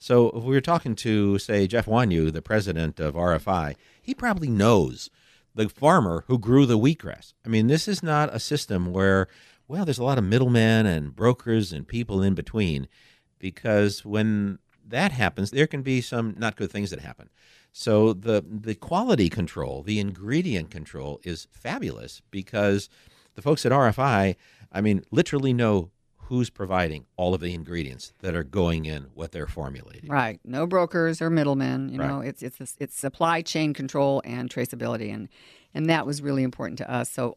So if we were talking to say Jeff Wanyu, the president of RFI, he probably knows. The farmer who grew the wheatgrass. I mean, this is not a system where, well, there's a lot of middlemen and brokers and people in between because when that happens, there can be some not good things that happen. So the, the quality control, the ingredient control is fabulous because the folks at RFI, I mean, literally know who's providing. All of the ingredients that are going in what they're formulating, right? No brokers or middlemen. You right. know, it's it's this, it's supply chain control and traceability, and and that was really important to us. So